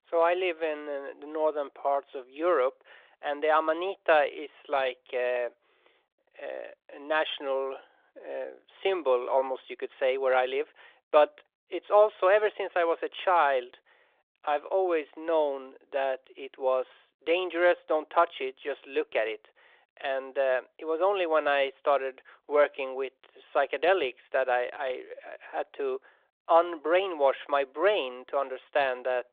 So, I live in the northern parts of Europe, and the Amanita is like a, a national uh, symbol, almost you could say, where I live. But it's also ever since I was a child. I've always known that it was dangerous. Don't touch it. Just look at it. And uh, it was only when I started working with psychedelics that I, I had to unbrainwash my brain to understand that